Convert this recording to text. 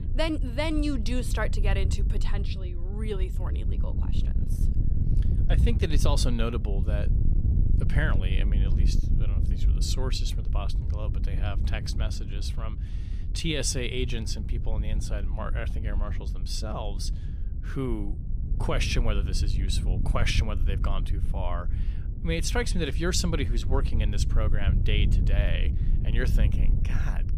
Then, then you do start to get into potentially really thorny legal questions. I think that it's also notable that. Apparently, I mean at least I don't know if these were the sources from the Boston Globe, but they have text messages from TSA agents and people on the inside Mar- I think Air marshals themselves who question whether this is useful, question whether they've gone too far. I mean, it strikes me that if you're somebody who's working in this program day to day and you're thinking, God,